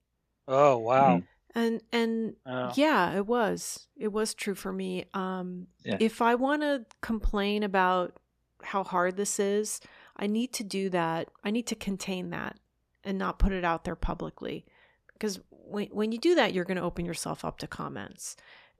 oh wow and and uh. yeah it was it was true for me um yeah. if i want to complain about how hard this is i need to do that i need to contain that and not put it out there publicly because when, when you do that you're going to open yourself up to comments